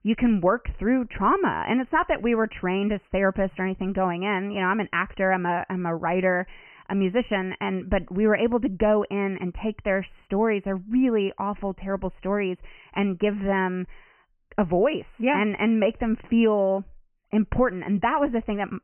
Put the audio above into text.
you can work through trauma and it's not that we were trained as therapists or anything going in you know i'm an actor i'm a i'm a writer a musician and but we were able to go in and take their stories their really awful terrible stories and give them a voice yeah. and and make them feel important and that was the thing that